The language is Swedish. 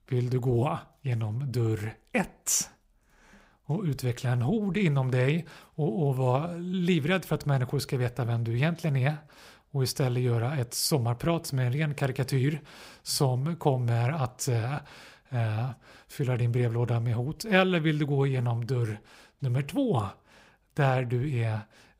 vill du gå? genom dörr 1 och utveckla en hord inom dig och, och vara livrädd för att människor ska veta vem du egentligen är och istället göra ett sommarprat med en ren karikatyr som kommer att eh, eh, fylla din brevlåda med hot. Eller vill du gå igenom dörr nummer 2 där du är